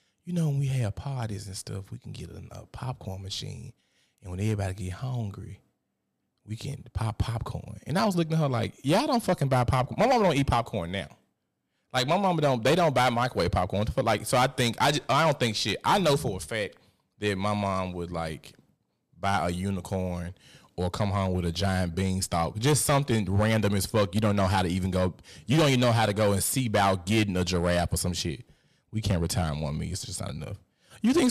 You know when we have parties and stuff We can get a popcorn machine And when everybody get hungry we can buy pop popcorn. And I was looking at her like, yeah, I don't fucking buy popcorn. My mom don't eat popcorn now. Like, my mom don't, they don't buy microwave popcorn. But like, so I think, I, just, I don't think shit. I know for a fact that my mom would like buy a unicorn or come home with a giant beanstalk, just something random as fuck. You don't know how to even go, you don't even know how to go and see about getting a giraffe or some shit. We can't retire in one week. It's just not enough. You